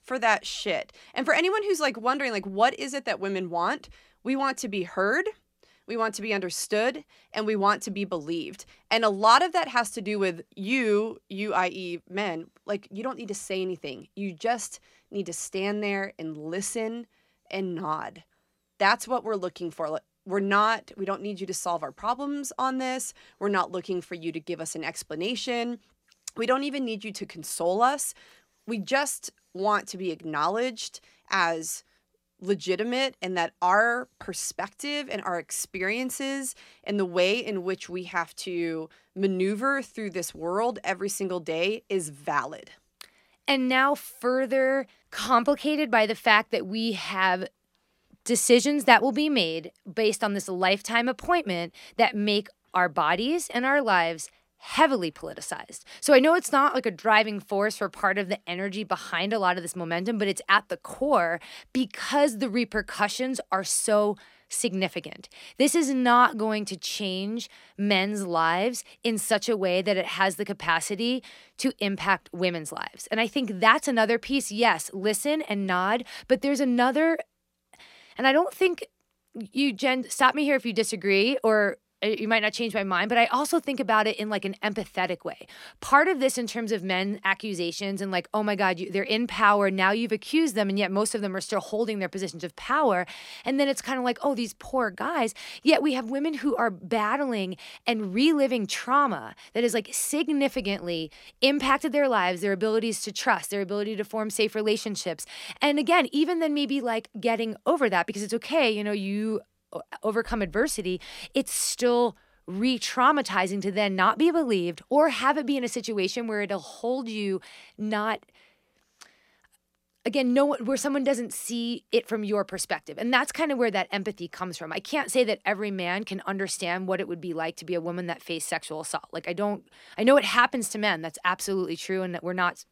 for that shit. And for anyone who's like wondering like what is it that women want? We want to be heard. We want to be understood and we want to be believed. And a lot of that has to do with you, u i e men. Like you don't need to say anything. You just need to stand there and listen and nod. That's what we're looking for. We're not we don't need you to solve our problems on this. We're not looking for you to give us an explanation. We don't even need you to console us. We just Want to be acknowledged as legitimate and that our perspective and our experiences and the way in which we have to maneuver through this world every single day is valid. And now, further complicated by the fact that we have decisions that will be made based on this lifetime appointment that make our bodies and our lives heavily politicized so i know it's not like a driving force for part of the energy behind a lot of this momentum but it's at the core because the repercussions are so significant this is not going to change men's lives in such a way that it has the capacity to impact women's lives and i think that's another piece yes listen and nod but there's another and i don't think you jen stop me here if you disagree or you might not change my mind but i also think about it in like an empathetic way part of this in terms of men accusations and like oh my god you they're in power now you've accused them and yet most of them are still holding their positions of power and then it's kind of like oh these poor guys yet we have women who are battling and reliving trauma that has like significantly impacted their lives their abilities to trust their ability to form safe relationships and again even then maybe like getting over that because it's okay you know you overcome adversity it's still re-traumatizing to then not be believed or have it be in a situation where it'll hold you not again no where someone doesn't see it from your perspective and that's kind of where that empathy comes from i can't say that every man can understand what it would be like to be a woman that faced sexual assault like i don't i know it happens to men that's absolutely true and that we're not